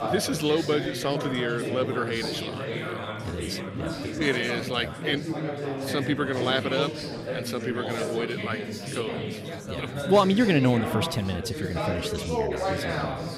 This is low budget, salt of the earth, love it or hate it, Sherlock, man. It is. Yeah. I think, it is. Like, yeah. in. Some people are going to lap it up, and some people are going to avoid it like COVID. yeah. Well, I mean, you're going to know in the first ten minutes if you're going to finish this movie or not. There's going to be no.